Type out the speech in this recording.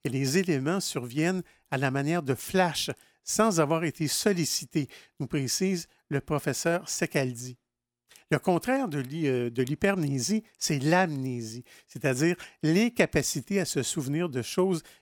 et les éléments surviennent à la manière de flash sans avoir été sollicités, nous précise le professeur Secaldi. » Le contraire de l'hypnésie, c'est l'amnésie, c'est-à-dire l'incapacité à se souvenir de choses